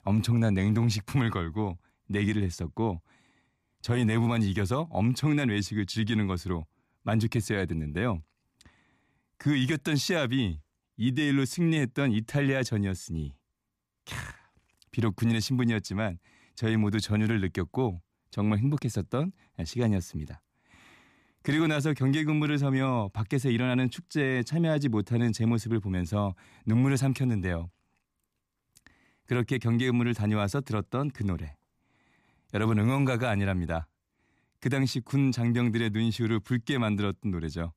엄청난 냉동식품을 걸고 내기를 했었고 저희 내무반이 이겨서 엄청난 외식을 즐기는 것으로 만족했어야 했는데요. 그 이겼던 시합이 2대1로 승리했던 이탈리아 전이었으니 캬 비록 군인의 신분이었지만 저희 모두 전율을 느꼈고 정말 행복했었던 시간이었습니다 그리고 나서 경계근무를 서며 밖에서 일어나는 축제에 참여하지 못하는 제 모습을 보면서 눈물을 삼켰는데요 그렇게 경계근무를 다녀와서 들었던 그 노래 여러분 응원가가 아니랍니다 그 당시 군 장병들의 눈시울을 붉게 만들었던 노래죠